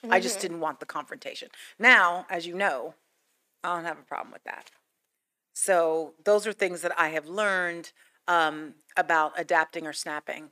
I just didn't want the confrontation. Now, as you know i don't have a problem with that so those are things that i have learned um, about adapting or snapping